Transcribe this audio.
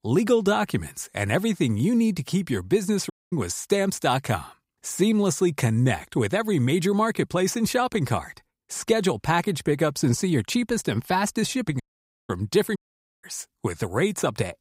legal documents, and everything you need to keep your business running with Stamps.com seamlessly connect with every major marketplace and shopping cart. Schedule package pickups and see your cheapest and fastest shipping from different carriers with rates up to